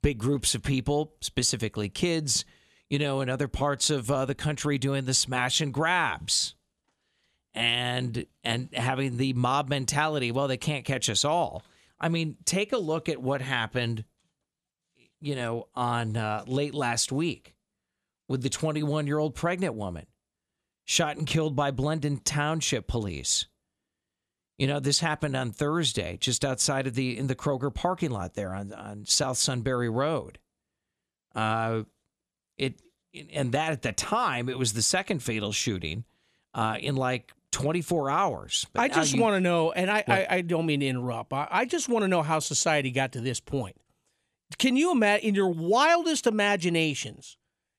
big groups of people, specifically kids, you know, in other parts of uh, the country doing the smash and grabs, and and having the mob mentality. Well, they can't catch us all. I mean, take a look at what happened, you know, on uh, late last week with the 21 year old pregnant woman shot and killed by blenden township police you know this happened on thursday just outside of the in the kroger parking lot there on, on south sunbury road uh, it and that at the time it was the second fatal shooting uh, in like 24 hours but i just want to know and I, I i don't mean to interrupt i, I just want to know how society got to this point can you imagine in your wildest imaginations